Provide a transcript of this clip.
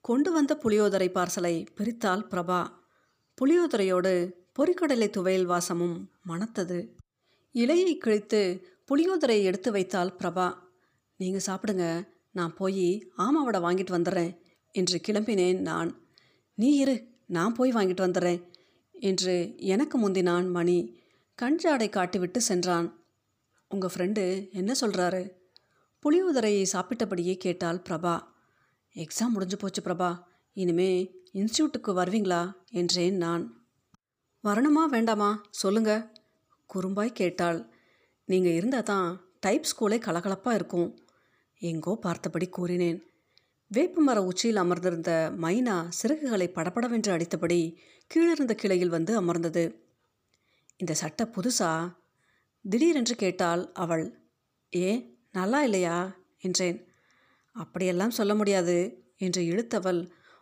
கொண்டு வந்த புளியோதரை பார்சலை பிரித்தால் பிரபா புளியோதரையோடு பொறிக்கடலை துவையல் வாசமும் மணத்தது இலையை கிழித்து புளியோதரை எடுத்து வைத்தால் பிரபா நீங்க சாப்பிடுங்க நான் போய் ஆமாவோட வாங்கிட்டு வந்துடுறேன் என்று கிளம்பினேன் நான் நீ இரு நான் போய் வாங்கிட்டு வந்துடுறேன் என்று எனக்கு முந்தினான் மணி கஞ்சாடை காட்டிவிட்டு சென்றான் உங்க ஃப்ரெண்டு என்ன சொல்கிறாரு புலி சாப்பிட்டபடியே கேட்டாள் பிரபா எக்ஸாம் முடிஞ்சு போச்சு பிரபா இனிமே இன்ஸ்டியூட்டுக்கு வருவீங்களா என்றேன் நான் வரணுமா வேண்டாமா சொல்லுங்க குறும்பாய் கேட்டாள் நீங்கள் தான் டைப் ஸ்கூலே கலகலப்பாக இருக்கும் எங்கோ பார்த்தபடி கூறினேன் வேப்புமர உச்சியில் அமர்ந்திருந்த மைனா சிறகுகளை படப்படவென்று அடித்தபடி கீழிருந்த கிளையில் வந்து அமர்ந்தது இந்த சட்டை புதுசா திடீரென்று கேட்டாள் அவள் ஏன் நல்லா இல்லையா என்றேன் அப்படியெல்லாம் சொல்ல முடியாது என்று இழுத்தவள்